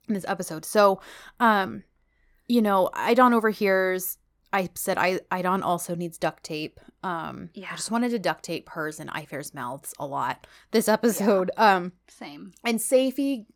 in this episode so um you know i don't overhears I said I I don't also needs duct tape. Um, yeah, I just wanted to duct tape hers and I mouths a lot this episode. Yeah. Um Same and safety.